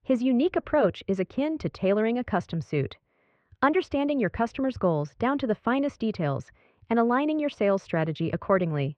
His unique approach is akin to tailoring a custom suit, understanding your customer's goals down to the finest details, and aligning your sales strategy accordingly.